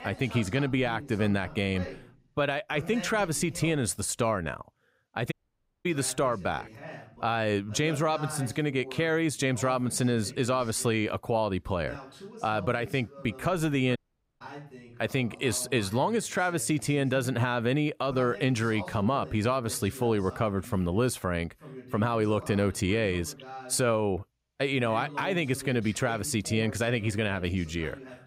I think he's going to be active in that game. But I, I think Travis Etienne is the star now. I think be the star back. Uh, James Robinson's going to get carries. James Robinson is, is obviously a quality player. Uh, but I think because of the injury, I think as as long as Travis Ctn doesn't have any other injury come up, he's obviously fully recovered from the Liz Frank from how he looked in OTAs. So you know, I, I think it's going to be Travis Ctn because I think he's going to have a huge year.